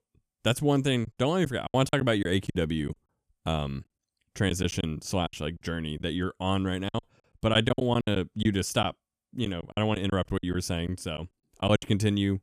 that's one thing. Don't let me forget. I want to talk about your AQW, um, transition slash like journey that you're on right now. But I don't want to you to stop. You know I don't want to interrupt what you were saying. So I'll let you continue